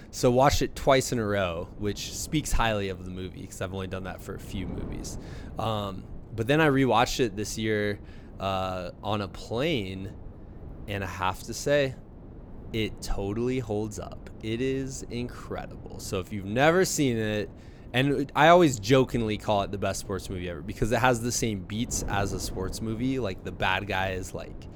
So watched it twice in a row, which speaks highly of the movie because I've only done that for a few movies. Um, but then I rewatched it this year uh, on a plane, and I have to say, it totally holds up. It is incredible. So, if you've never seen it, and I always jokingly call it the best sports movie ever because it has the same beats as a sports movie. Like, the bad guy is like